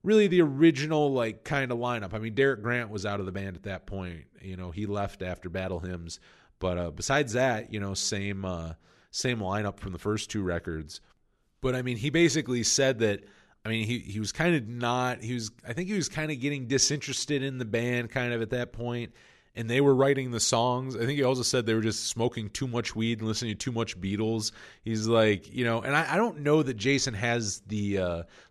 really, the original like kind of lineup. I mean, Derek Grant was out of the band at that point. You know, he left after Battle Hymns. But uh, besides that, you know, same uh, same lineup from the first two records. But I mean, he basically said that, I mean, he, he was kind of not, he was, I think he was kind of getting disinterested in the band kind of at that point. And they were writing the songs. I think he also said they were just smoking too much weed and listening to too much Beatles. He's like, you know, and I, I don't know that Jason has the uh